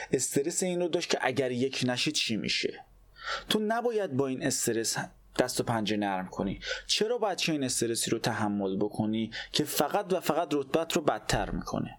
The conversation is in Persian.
استرس این رو داشت که اگر یک نشه چی میشه تو نباید با این استرس دست و پنجه نرم کنی چرا باید چه این استرسی رو تحمل بکنی که فقط و فقط رتبت رو بدتر میکنه